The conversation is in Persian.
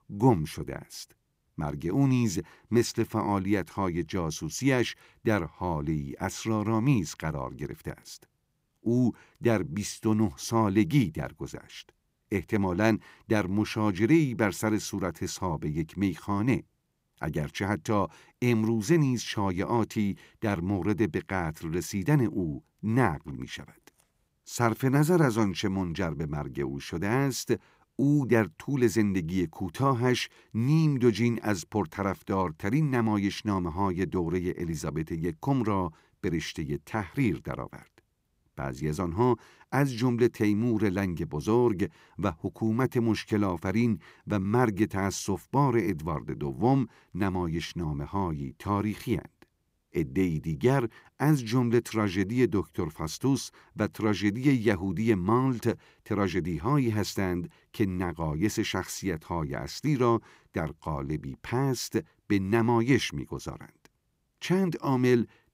گم شده است. مرگ او نیز مثل فعالیت های جاسوسیش در حالی اسرارآمیز قرار گرفته است. او در 29 سالگی درگذشت. احتمالا در مشاجرهای بر سر صورت حساب یک میخانه اگرچه حتی امروزه نیز شایعاتی در مورد به قتل رسیدن او نقل می شود. صرف نظر از آنچه منجر به مرگ او شده است، او در طول زندگی کوتاهش نیم دو جین از پرطرفدارترین ترین نمایش نامه های دوره الیزابت یکم را برشته تحریر درآورد. بعضی از آنها از جمله تیمور لنگ بزرگ و حکومت مشکل آفرین و مرگ تأسف ادوارد دوم نمایش نامه تاریخی هستند. عده دیگر از جمله تراژدی دکتر فاستوس و تراژدی یهودی مالت تراژدی هایی هستند که نقایص شخصیت های اصلی را در قالبی پست به نمایش میگذارند چند عامل